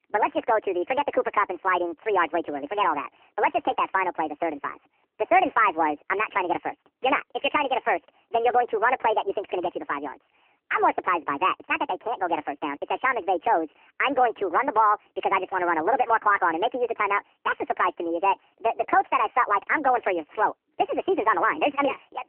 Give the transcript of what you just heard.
but let's just go to the forget the cooper cup and sliding three yards way too early forget all that but let's just take that final play the third and five the third and five was i'm not trying to get a first you're not if you're trying to get a first then you're going to run a play that you think's going to get you the five yards I'm more surprised by that. It's not that they can't go get a first down. It's that Sean McVay chose, I'm going to run the ball because I just want to run a little bit more clock on and make you use a timeout. That's the surprise to me, is that the the coach that I felt like I'm going for your throat. This is the season's on the line. There's I mean, yeah. Yeah,